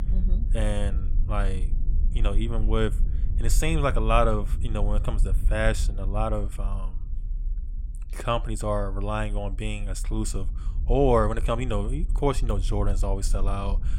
and like you know, even with and it seems like a lot of you know when it comes to fashion, a lot of um, companies are relying on being exclusive. Or when it comes, you know, of course, you know, Jordans always sell out.